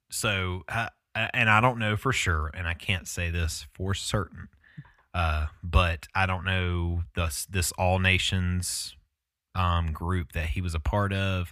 so uh, and i don't know for sure and i can't say this for certain uh, but I don't know this, this all nations um, group that he was a part of.